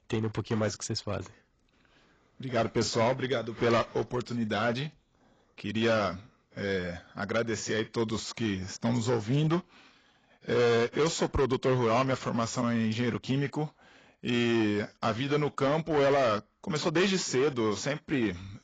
entender um pouquinho mais o que vocês fazem. Obrigado, pessoal. Obrigado pela oportunidade. Queria é, agradecer aí todos que estão nos ouvindo. É, eu sou produtor rural, minha formação é engenheiro químico e a vida no campo ela começou desde cedo. Sempre